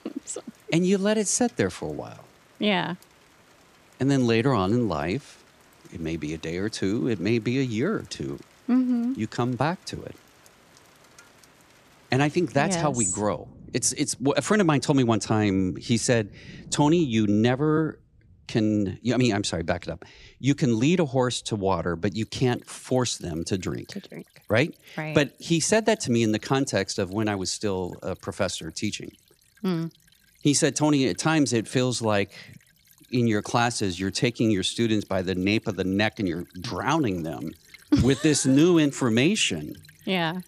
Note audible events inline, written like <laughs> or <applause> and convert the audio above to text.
and you let it sit there for a while. Yeah. And then later on in life, it may be a day or two. It may be a year or two. Mm-hmm. You come back to it. And I think that's yes. how we grow. It's, it's a friend of mine told me one time. He said, "Tony, you never can. You, I mean, I'm sorry. Back it up. You can lead a horse to water, but you can't force them to drink. To drink, right? Right. But he said that to me in the context of when I was still a professor teaching. Mm. He said, Tony, at times it feels like in your classes, you're taking your students by the nape of the neck and you're drowning them with this <laughs> new information. Yeah.